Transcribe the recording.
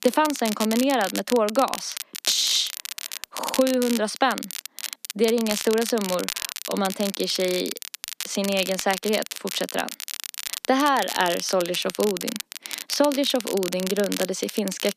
Det fanns en kombinerad med tårgas. 700 spänn. Det är inga stora summor om man tänker sig sin egen säkerhet, fortsätter han. Det här är Soldiers of Odin. Soldiers of Odin grundades i finska